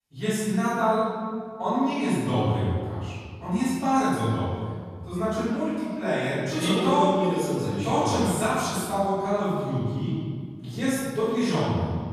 jest nadal. On nie jest dobry, Łukasz. On jest bardzo dobry. To znaczy, multiplayer, to czyli co to, inni to czym zawsze stało Call of Duty, jest dowiezione.